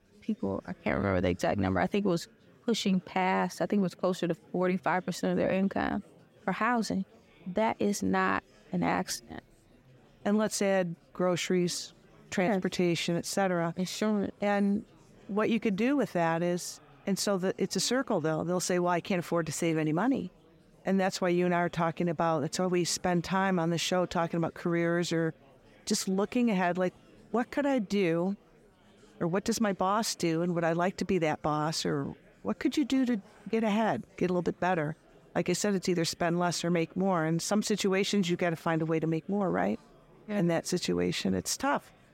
people, I can't remember the exact number, I think it was pushing past, I think it was closer to 45% of their income for housing. That is not an accident. And let's add groceries, transportation, yes. etc., Insurance. And what you could do with that is, and so the, it's a circle though, they'll say, well, I can't afford to save any money. And that's why you and I are talking about that's why we spend time on the show talking about careers or just looking ahead, like what could I do or what does my boss do? And would I like to be that boss or what could you do to get ahead, get a little bit better? Like I said, it's either spend less or make more. And some situations you gotta find a way to make more, right? Yeah. In that situation, it's tough.